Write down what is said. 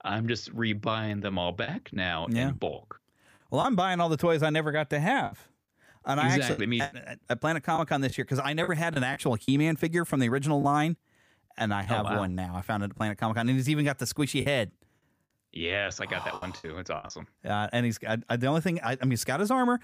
I'm just rebuying them all back now yeah. in bulk. Well, I'm buying all the toys I never got to have, and exactly. I actually I Me- plan comic con this year because I never had an actual He-Man figure from the original line, and I have oh, wow. one now. I found it at Planet Comic Con, and he's even got the squishy head. Yes, I got that one too. It's awesome. Uh, and he's got the only thing, I, I mean, he's got his armor.